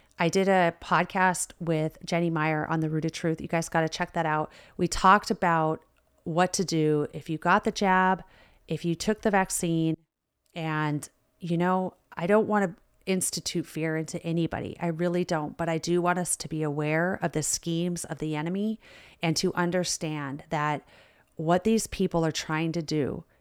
I did a podcast with Jenny Meyer on the root of truth. You guys got to check that out. We talked about what to do if you got the jab, if you took the vaccine. And, you know, I don't want to institute fear into anybody. I really don't. But I do want us to be aware of the schemes of the enemy and to understand that what these people are trying to do.